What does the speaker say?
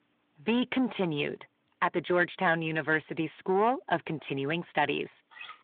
Be continued at the Georgetown University School of Continuing Studies.